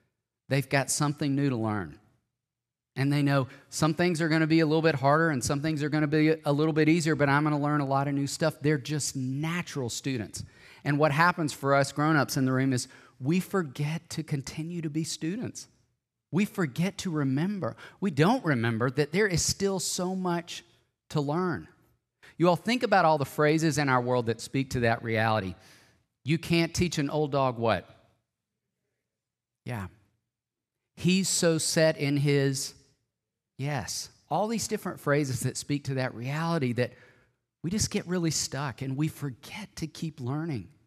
they've got something new to learn and they know some things are going to be a little bit harder and some things are going to be a little bit easier but i'm going to learn a lot of new stuff they're just natural students and what happens for us grown-ups in the room is we forget to continue to be students we forget to remember we don't remember that there is still so much to learn you all think about all the phrases in our world that speak to that reality you can't teach an old dog what yeah he's so set in his Yes, all these different phrases that speak to that reality that we just get really stuck and we forget to keep learning.